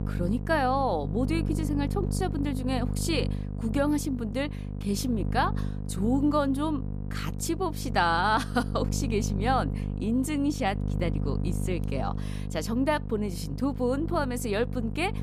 그러니까요. 모두의 퀴즈 생활 청취자분들 중에 혹시 구경하신 분들 계십니까? 좋은 건좀 같이 봅시다. 혹시 계시면 인증샷 기다리고 있을게요. 자, 정답 보내주신 두분 포함해서 열 분께